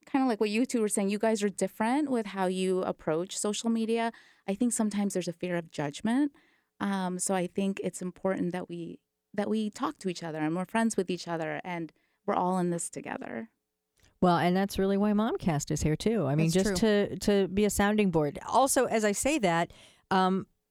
kind of like what you two were saying you guys are different with how you approach social media i think sometimes there's a fear of judgment um, so i think it's important that we that we talk to each other and we're friends with each other and we're all in this together well and that's really why momcast is here too i mean that's just true. to to be a sounding board also as i say that um